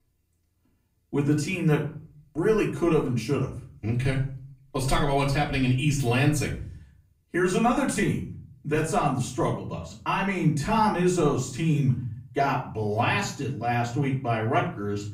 With a team that really could have and should have. Okay, let's talk about what's happening in East Lansing. Here's another team that's on the struggle bus. I mean, Tom Izzo's team got blasted last week by Rutgers,